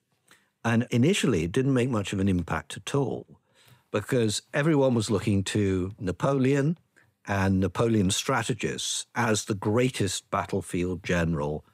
And initially, it didn't make much of an impact at all because everyone was looking to Napoleon and Napoleon's strategists as the greatest battlefield general